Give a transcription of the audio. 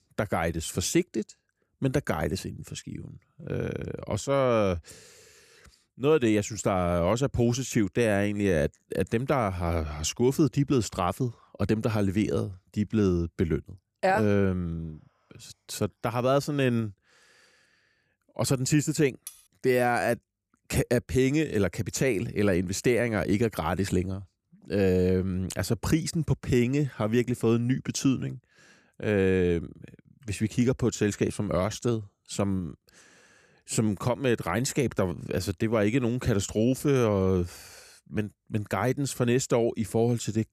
Der guides forsigtigt, men der guides inden for skiven. Uh, og så noget af det, jeg synes, der også er positivt, det er egentlig, at, at dem, der har, har skuffet, de er blevet straffet, og dem, der har leveret, de er blevet belønnet. Ja. Uh, så, så der har været sådan en... Og så den sidste ting, det er, at at penge, eller kapital, eller investeringer ikke er gratis længere. Øh, altså prisen på penge har virkelig fået en ny betydning. Øh, hvis vi kigger på et selskab som Ørsted, som, som kom med et regnskab, der. Altså det var ikke nogen katastrofe, og, men, men guidance for næste år i forhold til det